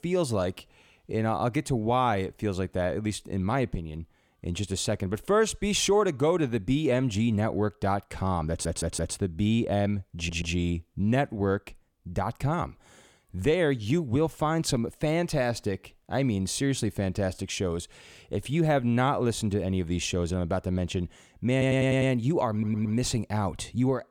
feels like. And I'll get to why it feels like that, at least in my opinion, in just a second. But first, be sure to go to the BMGNetwork.com. That's the BMGNetwork.com. There you will find some fantastic, I mean, seriously fantastic shows. If you have not listened to any of these shows, that I'm about to mention, man, you are missing out. You are